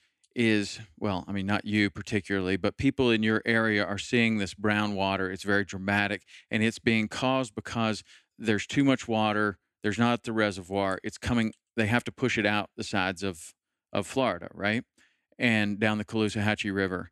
Is, well, I mean, not you particularly, but people in your area are seeing this brown water. It's very dramatic and it's being caused because there's too much water. There's not at the reservoir. It's coming, they have to push it out the sides of of Florida, right? And down the Caloosahatchee River.